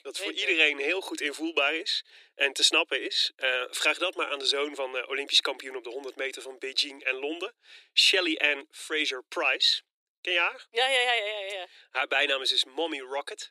Ik, dat voor ik. iedereen heel goed invoelbaar is en te snappen is. Vraag dat maar aan de zoon van de Olympisch kampioen op de 100 meter van Beijing en Londen, Shelly Ann Fraser Price. Ken jij haar? Ja, ja, ja, ja, ja, ja. Haar bijnaam is, is Mommy Rocket.